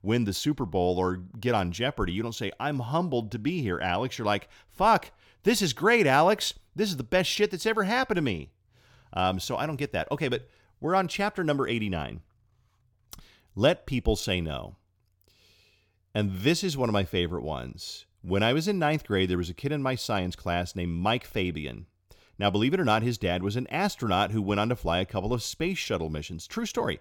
win the Super Bowl or get on Jeopardy. You don't say, I'm humbled to be here, Alex. You're like, fuck, this is great, Alex. This is the best shit that's ever happened to me. Um, so I don't get that. Okay, but we're on chapter number 89. Let people say no. And this is one of my favorite ones. When I was in ninth grade, there was a kid in my science class named Mike Fabian. Now believe it or not his dad was an astronaut who went on to fly a couple of space shuttle missions. True story.